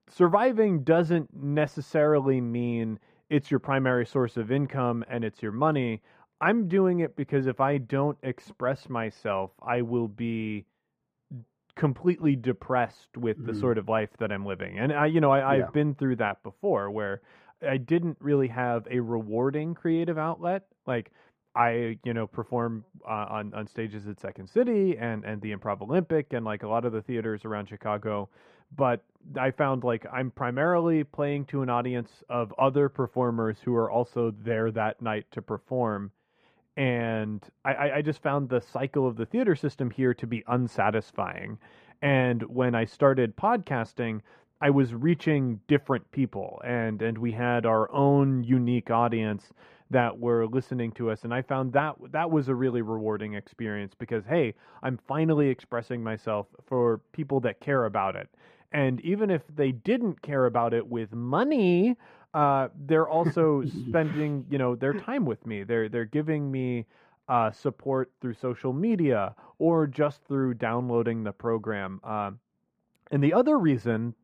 surviving doesn't necessarily mean it's your primary source of income and it's your money. I'm doing it because if I don't express myself, I will be completely depressed with the sort of life that I'm living. And I, you know, I, yeah. I've been through that before, where I didn't really have a rewarding creative outlet. Like I, you know, perform uh, on on stages at Second City and and the Improv Olympic and like a lot of the theaters around Chicago. But I found like I'm primarily playing to an audience of other performers who are also there that night to perform. And I, I just found the cycle of the theater system here to be unsatisfying. And when I started podcasting, I was reaching different people and and we had our own unique audience that were listening to us, and I found that that was a really rewarding experience because hey, I'm finally expressing myself for people that care about it, and even if they didn't care about it with money, uh they're also spending you know their time with me they're they're giving me uh support through social media or just through downloading the program. Uh, and the other reason